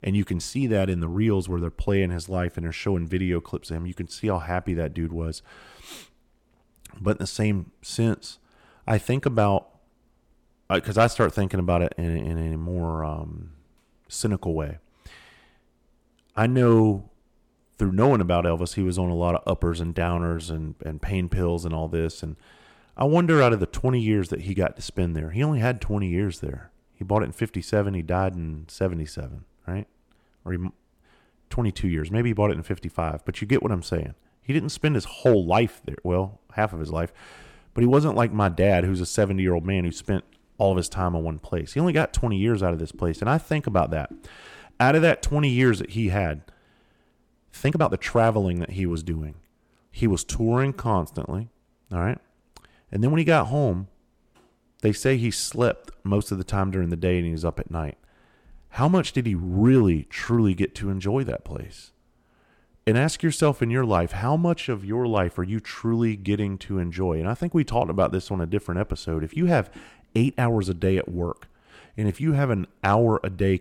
And you can see that in the reels where they're playing his life and they're showing video clips of him. You can see how happy that dude was. But in the same sense, I think about. Because I start thinking about it in, in a more um, cynical way. I know through knowing about Elvis, he was on a lot of uppers and downers and, and pain pills and all this. And I wonder, out of the 20 years that he got to spend there, he only had 20 years there. He bought it in 57. He died in 77, right? Or he, 22 years. Maybe he bought it in 55, but you get what I'm saying. He didn't spend his whole life there. Well, half of his life. But he wasn't like my dad, who's a 70 year old man, who spent. All of his time in one place. He only got 20 years out of this place. And I think about that. Out of that 20 years that he had, think about the traveling that he was doing. He was touring constantly. All right. And then when he got home, they say he slept most of the time during the day and he was up at night. How much did he really, truly get to enjoy that place? And ask yourself in your life, how much of your life are you truly getting to enjoy? And I think we talked about this on a different episode. If you have. 8 hours a day at work. And if you have an hour a day